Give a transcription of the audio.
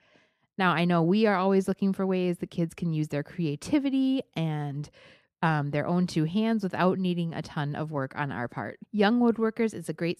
Now, I know we are always looking for ways that kids can use their creativity and um, their own two hands without needing a ton of work on our part. Young Woodworkers is a great